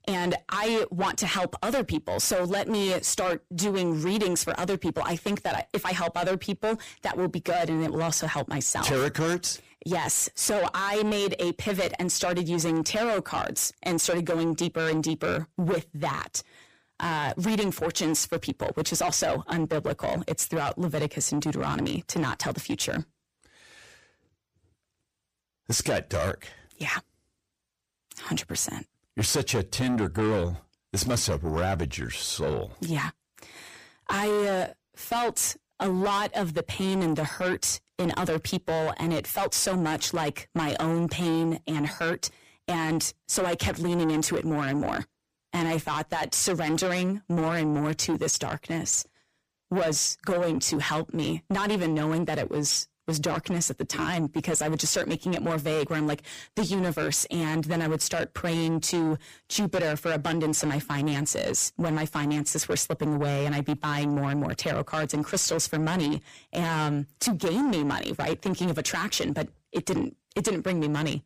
and I want to help other people. So let me start doing readings for other people. I think that if I help other people, that will be good and it will also help myself. Tarot cards? Yes. So I made a pivot and started using tarot cards and started going deeper and deeper with that. Uh, reading fortunes for people, which is also unbiblical. It's throughout Leviticus and Deuteronomy to not tell the future. This got dark. Yeah. 100%. You're such a tender girl. This must have ravaged your soul. Yeah. I uh, felt a lot of the pain and the hurt in other people, and it felt so much like my own pain and hurt. And so I kept leaning into it more and more. And I thought that surrendering more and more to this darkness was going to help me. Not even knowing that it was was darkness at the time, because I would just start making it more vague. Where I'm like, the universe, and then I would start praying to Jupiter for abundance in my finances when my finances were slipping away, and I'd be buying more and more tarot cards and crystals for money um, to gain me money, right? Thinking of attraction, but it didn't. It didn't bring me money.